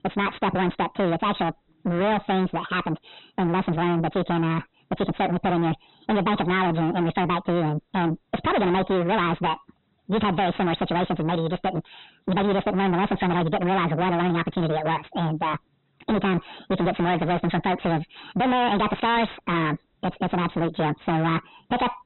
it's not step one, step two. It's actual real things that happened. And lessons learned that you can, uh, that you can certainly put in your, in your bank of knowledge and, and refer back to. And, and it's probably going to make you realize that you've had very similar situations and maybe you just didn't, you maybe you just didn't learn the lesson from it or you didn't realize what a learning opportunity it was. And, uh, anytime you can get some words of wisdom from folks who have been there and got the scars, um, it's, it's an absolute gem so uh, pick up